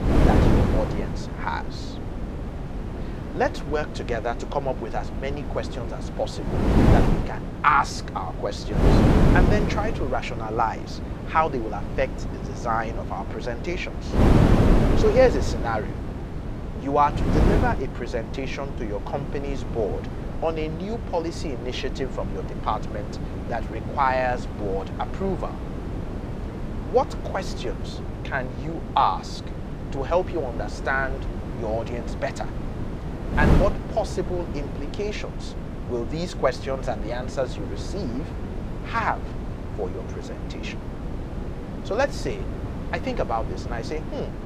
that your audience has. Let's work together to come up with as many questions as possible that we can ask our questions and then try to rationalize how they will affect the design of our presentations. So, here's a scenario you are to deliver a presentation to your company's board on a new policy initiative from your department that requires board approval. What questions can you ask to help you understand your audience better? And what possible implications will these questions and the answers you receive have for your presentation? So let's say I think about this and I say, hmm,